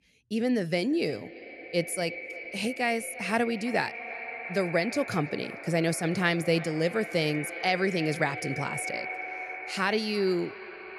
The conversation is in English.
even the venue it's like hey guys how do we do that the rental company because i know sometimes they deliver things everything is wrapped in plastic how do you